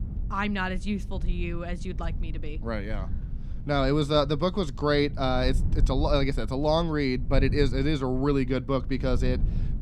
I'm not as useful to you as you'd like me to be. Right. Yeah. No, it was, uh, the book was great. Uh, it's, it's a, like I said, it's a long read, but it is, it is a really good book because it